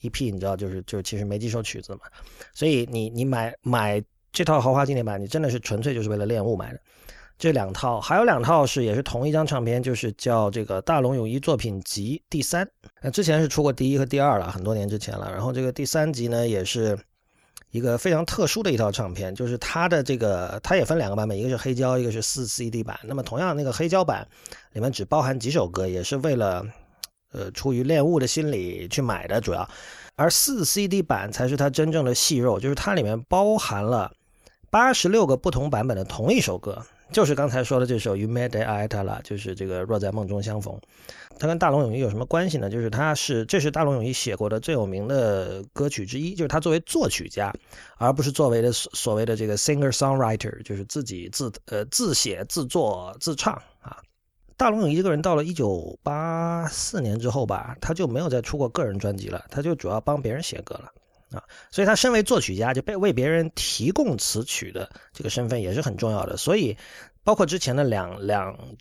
一批你知道，就是就是，其实没几首曲子嘛，所以你你买买这套豪华经典版，你真的是纯粹就是为了练物买的。这两套还有两套是也是同一张唱片，就是叫这个《大龙泳衣作品集》第三。那之前是出过第一和第二了，很多年之前了。然后这个第三集呢，也是一个非常特殊的一套唱片，就是它的这个它也分两个版本，一个是黑胶，一个是四 CD 版。那么同样那个黑胶版里面只包含几首歌，也是为了。呃，出于恋物的心理去买的，主要，而四 CD 版才是它真正的戏肉，就是它里面包含了八十六个不同版本的同一首歌，就是刚才说的这首《You Made It a l 就是这个若在梦中相逢，它跟大龙永衣有什么关系呢？就是它是这是大龙永衣写过的最有名的歌曲之一，就是他作为作曲家，而不是作为的所,所谓的这个 singer songwriter，就是自己自呃自写自作自唱。大龙永义一个人到了一九八四年之后吧，他就没有再出过个人专辑了，他就主要帮别人写歌了啊。所以他身为作曲家，就被为别人提供词曲的这个身份也是很重要的。所以，包括之前的两两